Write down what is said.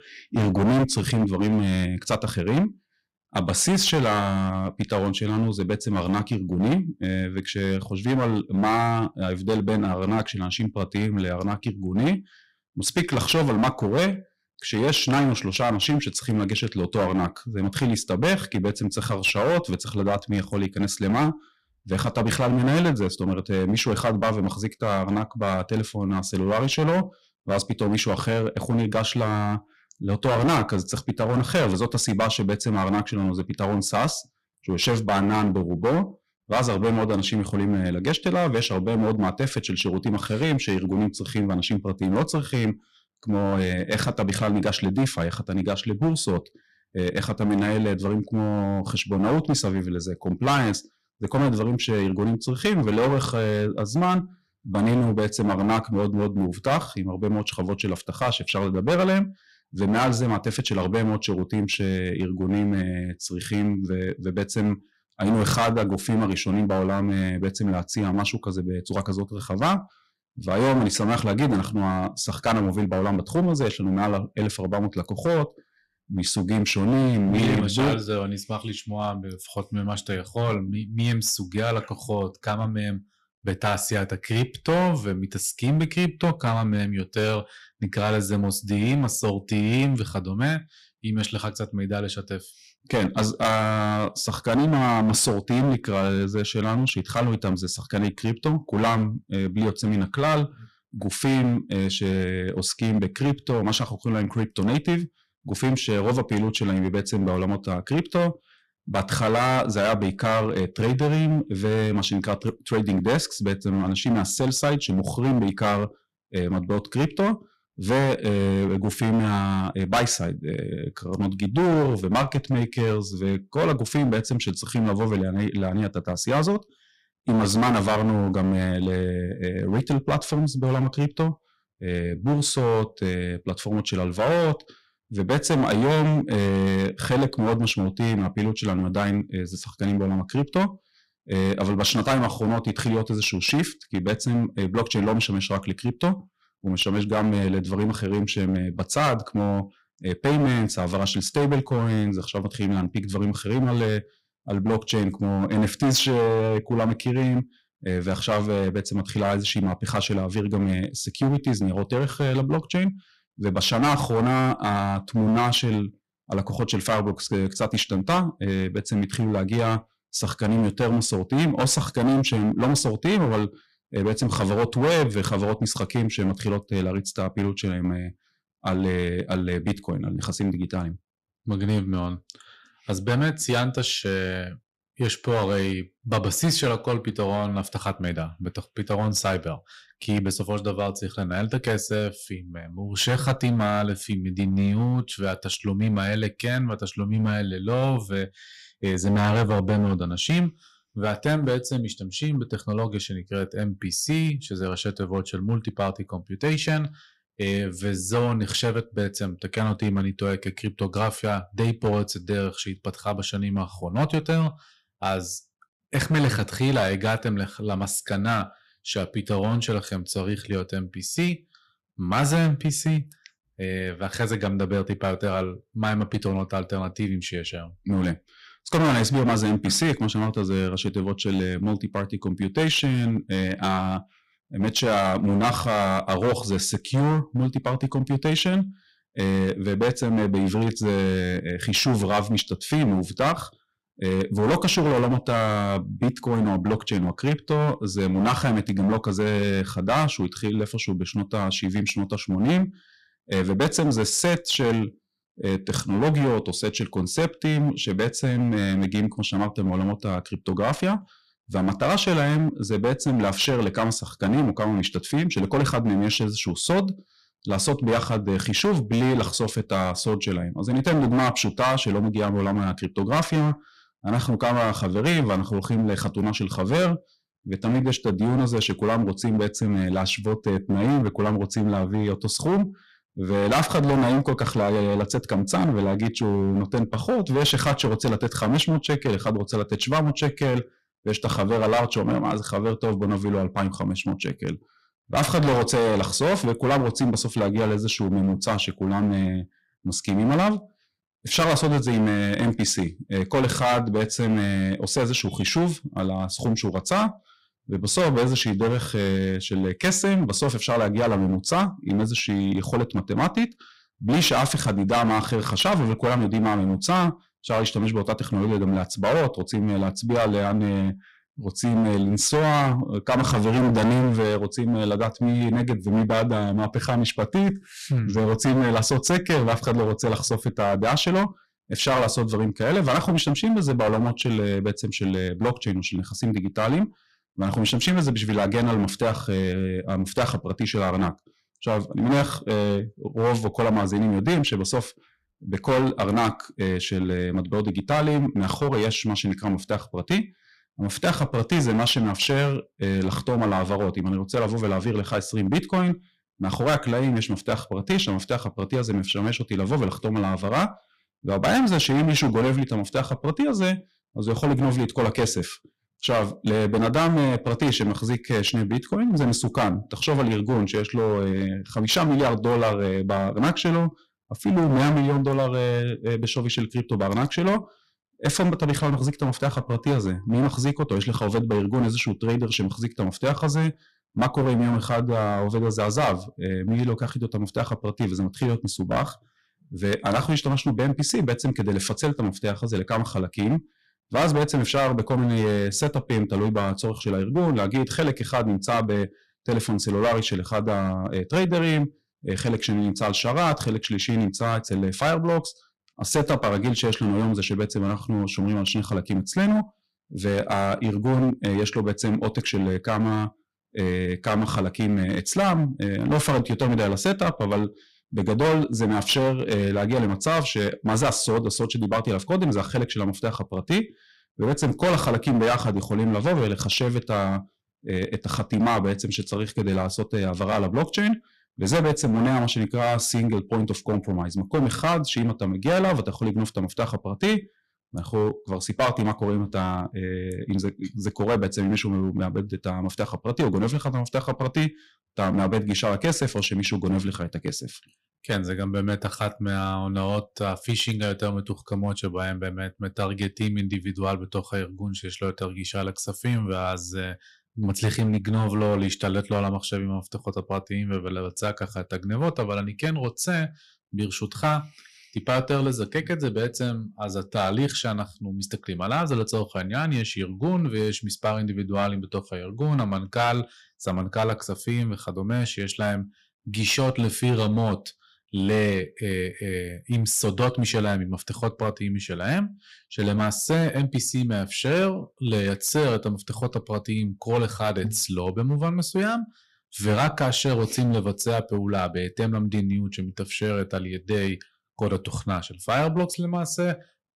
ארגונים צריכים דברים קצת אחרים. הבסיס של הפתרון שלנו זה בעצם ארנק ארגוני וכשחושבים על מה ההבדל בין הארנק של אנשים פרטיים לארנק ארגוני מספיק לחשוב על מה קורה כשיש שניים או שלושה אנשים שצריכים לגשת לאותו ארנק זה מתחיל להסתבך כי בעצם צריך הרשאות וצריך לדעת מי יכול להיכנס למה ואיך אתה בכלל מנהל את זה זאת אומרת מישהו אחד בא ומחזיק את הארנק בטלפון הסלולרי שלו ואז פתאום מישהו אחר איך הוא ניגש ל... לה... לאותו ארנק אז צריך פתרון אחר וזאת הסיבה שבעצם הארנק שלנו זה פתרון סאס שהוא יושב בענן ברובו ואז הרבה מאוד אנשים יכולים לגשת אליו ויש הרבה מאוד מעטפת של שירותים אחרים שארגונים צריכים ואנשים פרטיים לא צריכים כמו איך אתה בכלל ניגש לדיפא, איך אתה ניגש לבורסות, איך אתה מנהל דברים כמו חשבונאות מסביב לזה, קומפלייאנס, זה כל מיני דברים שארגונים צריכים ולאורך הזמן בנינו בעצם ארנק מאוד מאוד מאובטח עם הרבה מאוד שכבות של אבטחה שאפשר לדבר עליהן ומעל זה מעטפת של הרבה מאוד שירותים שארגונים צריכים ו- ובעצם היינו אחד הגופים הראשונים בעולם בעצם להציע משהו כזה בצורה כזאת רחבה והיום אני שמח להגיד אנחנו השחקן המוביל בעולם בתחום הזה יש לנו מעל 1400 לקוחות מסוגים שונים מ- מי למשל בוא... זהו אני אשמח לשמוע בפחות ממה שאתה יכול מ- מי הם סוגי הלקוחות כמה מהם בתעשיית הקריפטו והם מתעסקים בקריפטו כמה מהם יותר נקרא לזה מוסדיים, מסורתיים וכדומה, אם יש לך קצת מידע לשתף. כן, אז השחקנים המסורתיים נקרא לזה שלנו, שהתחלנו איתם זה שחקני קריפטו, כולם בלי יוצא מן הכלל, גופים שעוסקים בקריפטו, מה שאנחנו קוראים להם קריפטו נייטיב, גופים שרוב הפעילות שלהם היא בעצם בעולמות הקריפטו. בהתחלה זה היה בעיקר טריידרים ומה שנקרא טרי, טריידינג דסקס, בעצם אנשים מהסל סייד שמוכרים בעיקר מטבעות קריפטו. וגופים מהבייסייד, קרנות גידור ומרקט מייקרס וכל הגופים בעצם שצריכים לבוא ולהניע את התעשייה הזאת. עם הזמן עברנו גם ל-retail platforms בעולם הקריפטו, בורסות, פלטפורמות של הלוואות, ובעצם היום חלק מאוד משמעותי מהפעילות שלנו עדיין זה שחקנים בעולם הקריפטו, אבל בשנתיים האחרונות התחיל להיות איזשהו שיפט, כי בעצם בלוקצ'יין לא משמש רק לקריפטו. הוא משמש גם לדברים אחרים שהם בצד כמו payments, העברה של stable coins, עכשיו מתחילים להנפיק דברים אחרים על בלוקצ'יין כמו NFTs שכולם מכירים ועכשיו בעצם מתחילה איזושהי מהפכה של להעביר גם Securities, ניירות ערך לבלוקצ'יין ובשנה האחרונה התמונה של הלקוחות של Firebox קצת השתנתה, בעצם התחילו להגיע שחקנים יותר מסורתיים או שחקנים שהם לא מסורתיים אבל בעצם חברות ווב וחברות משחקים שמתחילות להריץ את הפעילות שלהם על, על ביטקוין, על נכסים דיגיטליים. מגניב מאוד. אז באמת ציינת שיש פה הרי בבסיס של הכל פתרון אבטחת מידע, בטח פתרון סייבר. כי בסופו של דבר צריך לנהל את הכסף עם מורשה חתימה לפי מדיניות והתשלומים האלה כן והתשלומים האלה לא וזה מערב הרבה מאוד אנשים. ואתם בעצם משתמשים בטכנולוגיה שנקראת mpc שזה ראשי תיבות של מולטיפארטי קומפיוטיישן וזו נחשבת בעצם תקן אותי אם אני טועה כקריפטוגרפיה די פורצת דרך שהתפתחה בשנים האחרונות יותר אז איך מלכתחילה הגעתם למסקנה שהפתרון שלכם צריך להיות mpc מה זה mpc ואחרי זה גם נדבר טיפה יותר על מהם הפתרונות האלטרנטיביים שיש היום מעולה אז קודם כל אני אסביר מה זה mpc, כמו שאמרת זה ראשי תיבות של מולטי פארטי קומפיוטיישן, האמת שהמונח הארוך זה סקיור מולטי פארטי קומפיוטיישן, ובעצם בעברית זה חישוב רב משתתפים, מאובטח, והוא לא קשור לעולם אותה ביטקוין או הבלוקצ'יין או הקריפטו, זה מונח האמת היא גם לא כזה חדש, הוא התחיל איפשהו בשנות ה-70, שנות ה-80, ובעצם זה סט של... טכנולוגיות או סט של קונספטים שבעצם מגיעים כמו שאמרתם מעולמות הקריפטוגרפיה והמטרה שלהם זה בעצם לאפשר לכמה שחקנים או כמה משתתפים שלכל אחד מהם יש איזשהו סוד לעשות ביחד חישוב בלי לחשוף את הסוד שלהם אז אני אתן דוגמה פשוטה שלא מגיעה מעולם הקריפטוגרפיה אנחנו כמה חברים ואנחנו הולכים לחתונה של חבר ותמיד יש את הדיון הזה שכולם רוצים בעצם להשוות תנאים וכולם רוצים להביא אותו סכום ולאף אחד לא נעים כל כך לצאת קמצן ולהגיד שהוא נותן פחות ויש אחד שרוצה לתת 500 שקל, אחד רוצה לתת 700 שקל ויש את החבר הלארד שאומר מה זה חבר טוב בוא נביא לו 2500 שקל ואף אחד לא רוצה לחשוף וכולם רוצים בסוף להגיע לאיזשהו ממוצע שכולם מסכימים עליו אפשר לעשות את זה עם mpc כל אחד בעצם עושה איזשהו חישוב על הסכום שהוא רצה ובסוף באיזושהי דרך של קסם, בסוף אפשר להגיע לממוצע עם איזושהי יכולת מתמטית, בלי שאף אחד ידע מה אחר חשב, אבל כולם יודעים מה הממוצע, אפשר להשתמש באותה טכנולוגיה גם להצבעות, רוצים להצביע לאן רוצים לנסוע, כמה חברים דנים ורוצים לדעת מי נגד ומי בעד המהפכה המשפטית, ורוצים לעשות סקר ואף אחד לא רוצה לחשוף את הדעה שלו, אפשר לעשות דברים כאלה, ואנחנו משתמשים בזה בעולמות של בעצם של בלוקצ'יין או של נכסים דיגיטליים. ואנחנו משתמשים לזה בשביל להגן על, מפתח, על המפתח הפרטי של הארנק. עכשיו, אני מניח רוב או כל המאזינים יודעים שבסוף בכל ארנק של מטבעות דיגיטליים, מאחורי יש מה שנקרא מפתח פרטי. המפתח הפרטי זה מה שמאפשר לחתום על העברות. אם אני רוצה לבוא ולהעביר לך 20 ביטקוין, מאחורי הקלעים יש מפתח פרטי, שהמפתח הפרטי הזה משמש אותי לבוא ולחתום על העברה. והבעיה עם זה שאם מישהו גונב לי את המפתח הפרטי הזה, אז הוא יכול לגנוב לי את כל הכסף. עכשיו, לבן אדם פרטי שמחזיק שני ביטקוינים זה מסוכן. תחשוב על ארגון שיש לו חמישה מיליארד דולר בארנק שלו, אפילו מאה מיליון דולר בשווי של קריפטו בארנק שלו. איפה אתה בכלל מחזיק את המפתח הפרטי הזה? מי מחזיק אותו? יש לך עובד בארגון איזשהו טריידר שמחזיק את המפתח הזה? מה קורה אם יום אחד העובד הזה עזב? מי לוקח איתו את המפתח הפרטי וזה מתחיל להיות מסובך? ואנחנו השתמשנו ב-MPC בעצם כדי לפצל את המפתח הזה לכמה חלקים. ואז בעצם אפשר בכל מיני סטאפים, תלוי בצורך של הארגון, להגיד חלק אחד נמצא בטלפון סלולרי של אחד הטריידרים, חלק שני נמצא על שרת, חלק שלישי נמצא אצל פיירבלוקס. הסטאפ הרגיל שיש לנו היום זה שבעצם אנחנו שומרים על שני חלקים אצלנו, והארגון יש לו בעצם עותק של כמה, כמה חלקים אצלם, אני לא אפרט יותר מדי על הסטאפ, אבל... בגדול זה מאפשר uh, להגיע למצב שמה זה הסוד? הסוד שדיברתי עליו קודם זה החלק של המפתח הפרטי ובעצם כל החלקים ביחד יכולים לבוא ולחשב את, ה, uh, את החתימה בעצם שצריך כדי לעשות העברה לבלוקצ'יין וזה בעצם מונע מה שנקרא single point of compromise מקום אחד שאם אתה מגיע אליו אתה יכול לגנוב את המפתח הפרטי אנחנו, כבר סיפרתי מה קורה אם, אתה, אם זה, זה קורה בעצם אם מישהו מאבד את המפתח הפרטי או גונב לך את המפתח הפרטי אתה מאבד גישה לכסף או שמישהו גונב לך את הכסף. כן זה גם באמת אחת מההונאות הפישינג היותר מתוחכמות שבהם באמת מטרגטים אינדיבידואל בתוך הארגון שיש לו יותר גישה לכספים ואז מצליחים לגנוב לו או להשתלט לו על המחשב עם המפתחות הפרטיים ולבצע ככה את הגנבות אבל אני כן רוצה ברשותך טיפה יותר לזקק את זה בעצם אז התהליך שאנחנו מסתכלים עליו זה לצורך העניין יש ארגון ויש מספר אינדיבידואלים בתוך הארגון המנכ״ל, סמנכ״ל הכספים וכדומה שיש להם גישות לפי רמות לא, אה, אה, עם סודות משלהם עם מפתחות פרטיים משלהם שלמעשה mpc מאפשר לייצר את המפתחות הפרטיים כל אחד אצלו במובן מסוים ורק כאשר רוצים לבצע פעולה בהתאם למדיניות שמתאפשרת על ידי קוד התוכנה של פיירבלוקס למעשה,